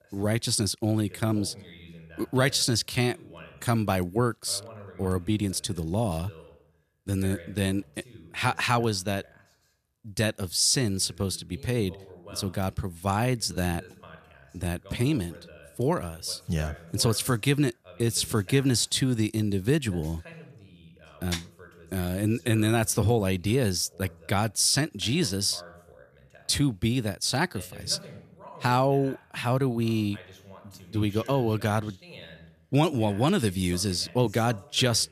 righteousness only comes righteousness can't come by works or obedience to the law then the, then how, how is that debt of sin supposed to be paid and so god provides that that payment for us, yeah, and so it's forgiveness. It's forgiveness to the individual, um, uh, and and then that's the whole idea. Is like God sent Jesus to be that sacrifice. How how do we do we go? Oh well, God would one one of the views is oh God just